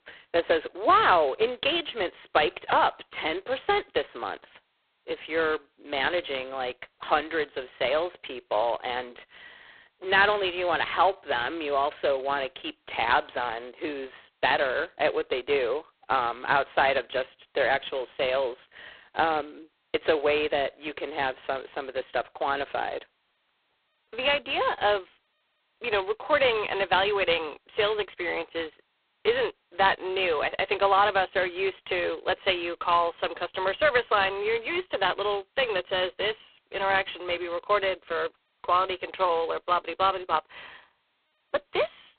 that says, "Wow, engagement spiked up ten percent this month." If you're managing like hundreds of salespeople, and not only do you want to help them, you also want to keep tabs on who's better at what they do um, outside of just their actual sales. Um, it's a way that you can have some some of this stuff quantified. The idea of you know, recording and evaluating sales experiences isn't that new. I, I think a lot of us are used to, let's say you call some customer service line, you're used to that little thing that says this interaction may be recorded for quality control or blah bitty, blah blah blah But this